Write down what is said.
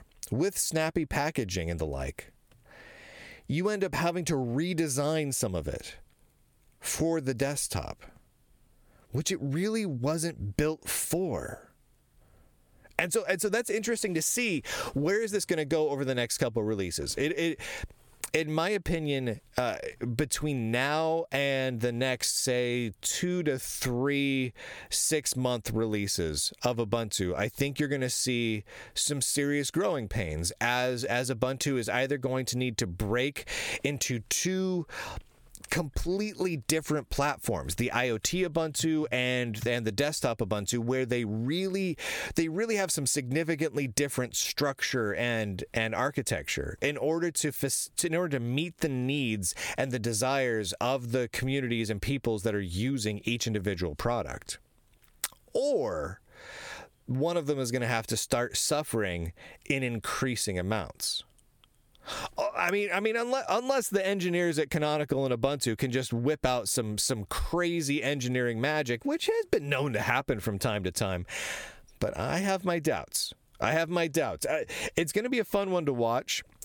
with snappy packaging and the like, you end up having to redesign some of it for the desktop, which it really wasn't built for. And so and so that's interesting to see where is this going to go over the next couple of releases. It, it, in my opinion uh, between now and the next say two to three six month releases of ubuntu i think you're going to see some serious growing pains as as ubuntu is either going to need to break into two completely different platforms, the IOT Ubuntu and, and the desktop Ubuntu, where they really they really have some significantly different structure and, and architecture in order to, in order to meet the needs and the desires of the communities and peoples that are using each individual product. Or one of them is going to have to start suffering in increasing amounts. I mean, I mean, unle- unless the engineers at Canonical and Ubuntu can just whip out some, some crazy engineering magic, which has been known to happen from time to time. But I have my doubts. I have my doubts. I, it's going to be a fun one to watch.